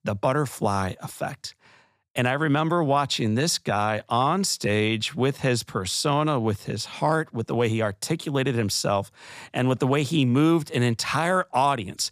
the butterfly effect. And I remember watching this guy on stage with his persona, with his heart, with the way he articulated himself, and with the way he moved an entire audience